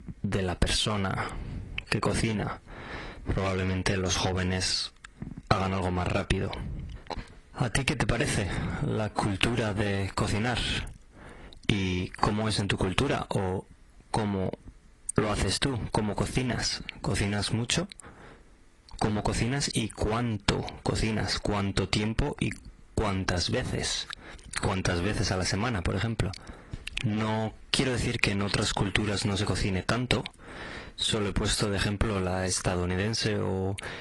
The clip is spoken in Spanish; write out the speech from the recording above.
de la persona que cocina. Probablemente los jóvenes hagan algo más rápido. ¿A ti qué te parece la cultura de cocinar? ¿Y cómo es en tu cultura? ¿O cómo lo haces tú? ¿Cómo cocinas? ¿Cocinas mucho? ¿Cómo cocinas y cuánto cocinas? ¿Cuánto tiempo y cuántas veces? ¿Cuántas veces a la semana, por ejemplo? No quiero decir que en otras culturas no se cocine tanto. Solo he puesto de ejemplo la estadounidense o